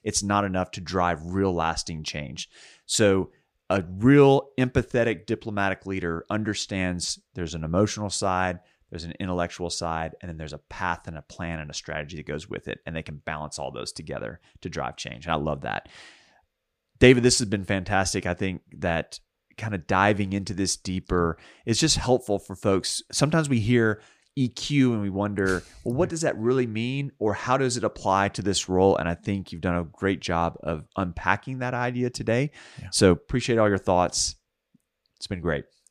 it's not enough to drive real lasting change. So a real empathetic diplomatic leader understands there's an emotional side, there's an intellectual side, and then there's a path and a plan and a strategy that goes with it. And they can balance all those together to drive change. And I love that. David, this has been fantastic. I think that kind of diving into this deeper is just helpful for folks. Sometimes we hear EQ and we wonder, well, what does that really mean? Or how does it apply to this role? And I think you've done a great job of unpacking that idea today. Yeah. So appreciate all your thoughts. It's been great.